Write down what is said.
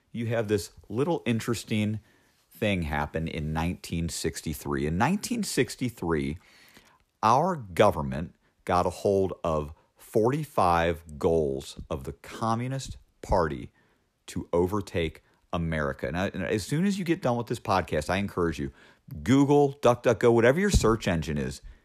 you have this little interesting. Thing happened in 1963. In 1963, our government got a hold of 45 goals of the Communist Party to overtake America. Now, and as soon as you get done with this podcast, I encourage you, Google, DuckDuckGo, whatever your search engine is,